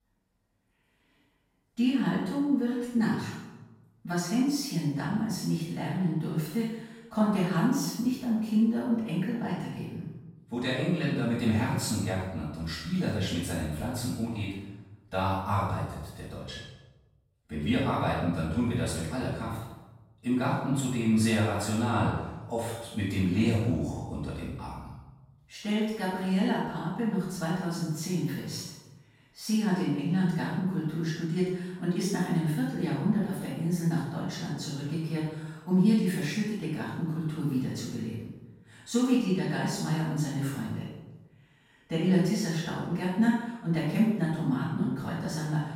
die haltung wirkt nach. was hänschen damals nicht lernen durfte, konnte hans nicht an kinder und enkel weitergeben. Wo der Engländer mit dem Herzen gärtnert und spielerisch mit seinen Pflanzen umgeht, da arbeitet der Deutsche. Wenn wir arbeiten, dann tun wir das mit aller Kraft. Im Garten zudem sehr rational, oft mit dem Lehrbuch unter dem Arm. Stellt Gabriella Pape noch 2010 fest. Sie hat in England Gartenkultur studiert und ist nach einem Vierteljahrhundert auf der Insel nach Deutschland zurückgekehrt, um hier die verschüttete Gartenkultur wiederzubeleben. So wie die der Geißmeier und seine Freunde, der Illertisser Staudengärtner und der Kemptner Tomaten- und Kräutersammler